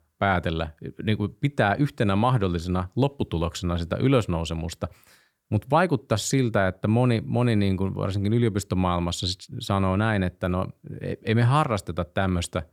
päätellä, niin kuin pitää yhtenä mahdollisena lopputuloksena sitä ylösnousemusta, mutta vaikuttaa siltä, että moni, moni niin kuin varsinkin yliopistomaailmassa, sanoo näin, että no, ei me harrasteta tämmöistä,